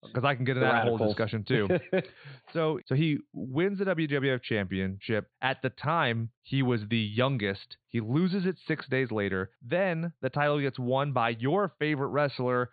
I can get into the that radicals. whole discussion too. so, so he wins the WWF championship. At the time, he was the youngest. He loses it six days later. Then the title gets won by your favorite wrestler,